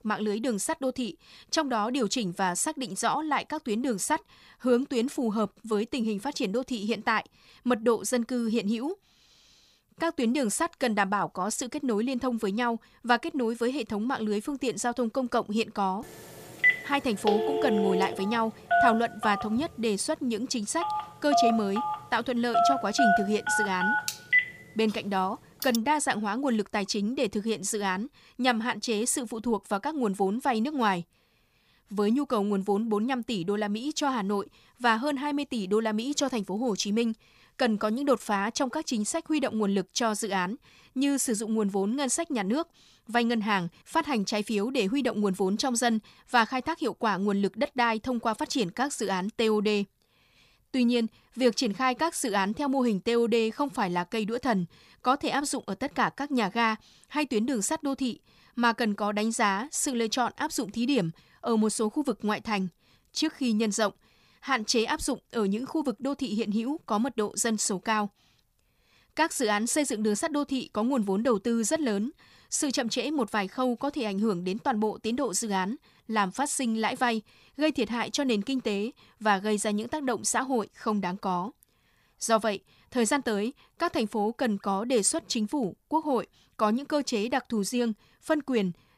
mạng lưới đường sắt đô thị trong đó điều chỉnh và xác định rõ lại các tuyến đường sắt hướng tuyến phù hợp với tình hình phát triển đô thị hiện tại mật độ dân cư hiện hữu các tuyến đường sắt cần đảm bảo có sự kết nối liên thông với nhau và kết nối với hệ thống mạng lưới phương tiện giao thông công cộng hiện có hai thành phố cũng cần ngồi lại với nhau thảo luận và thống nhất đề xuất những chính sách cơ chế mới tạo thuận lợi cho quá trình thực hiện dự án Bên cạnh đó, cần đa dạng hóa nguồn lực tài chính để thực hiện dự án, nhằm hạn chế sự phụ thuộc vào các nguồn vốn vay nước ngoài. Với nhu cầu nguồn vốn 45 tỷ đô la Mỹ cho Hà Nội và hơn 20 tỷ đô la Mỹ cho thành phố Hồ Chí Minh, cần có những đột phá trong các chính sách huy động nguồn lực cho dự án như sử dụng nguồn vốn ngân sách nhà nước, vay ngân hàng, phát hành trái phiếu để huy động nguồn vốn trong dân và khai thác hiệu quả nguồn lực đất đai thông qua phát triển các dự án TOD tuy nhiên việc triển khai các dự án theo mô hình tod không phải là cây đũa thần có thể áp dụng ở tất cả các nhà ga hay tuyến đường sắt đô thị mà cần có đánh giá sự lựa chọn áp dụng thí điểm ở một số khu vực ngoại thành trước khi nhân rộng hạn chế áp dụng ở những khu vực đô thị hiện hữu có mật độ dân số cao các dự án xây dựng đường sắt đô thị có nguồn vốn đầu tư rất lớn, sự chậm trễ một vài khâu có thể ảnh hưởng đến toàn bộ tiến độ dự án, làm phát sinh lãi vay, gây thiệt hại cho nền kinh tế và gây ra những tác động xã hội không đáng có. Do vậy, thời gian tới, các thành phố cần có đề xuất chính phủ, quốc hội có những cơ chế đặc thù riêng, phân quyền,